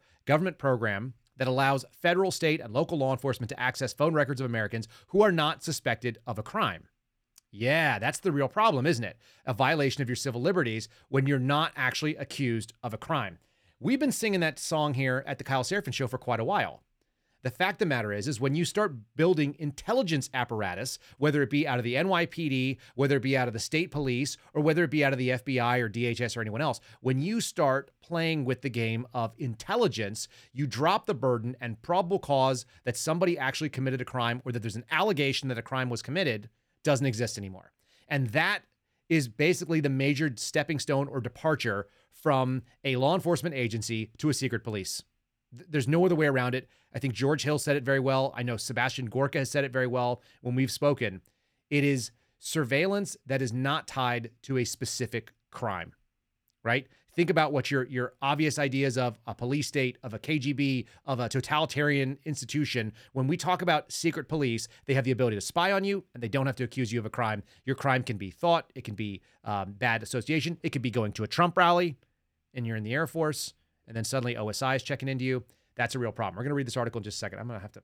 government program that allows federal, state, and local law enforcement to access phone records of Americans who are not suspected of a crime. Yeah, that's the real problem, isn't it? A violation of your civil liberties when you're not actually accused of a crime. We've been singing that song here at the Kyle Serafin show for quite a while. The fact of the matter is, is when you start building intelligence apparatus, whether it be out of the NYPD, whether it be out of the state police, or whether it be out of the FBI or DHS or anyone else, when you start playing with the game of intelligence, you drop the burden and probable cause that somebody actually committed a crime or that there's an allegation that a crime was committed. Doesn't exist anymore. And that is basically the major stepping stone or departure from a law enforcement agency to a secret police. There's no other way around it. I think George Hill said it very well. I know Sebastian Gorka has said it very well when we've spoken. It is surveillance that is not tied to a specific crime, right? Think about what your your obvious ideas of a police state of a KGB of a totalitarian institution. When we talk about secret police, they have the ability to spy on you, and they don't have to accuse you of a crime. Your crime can be thought, it can be um, bad association, it could be going to a Trump rally, and you're in the Air Force, and then suddenly OSI is checking into you. That's a real problem. We're going to read this article in just a second. I'm going to have to